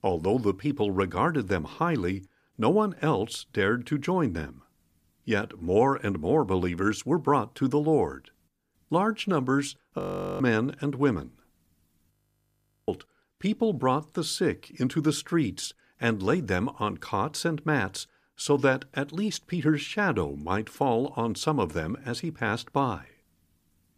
Although the people regarded them highly, no one else dared to join them. Yet more and more believers were brought to the Lord, large numbers men and women. result, People brought the sick into the streets, and laid them on cots and mats, so that at least Peter's shadow might fall on some of them as he passed by.